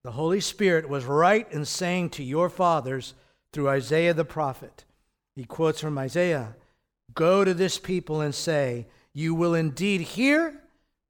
The Holy Spirit was right in saying to your fathers through Isaiah the prophet, he quotes from Isaiah Go to this people and say, You will indeed hear,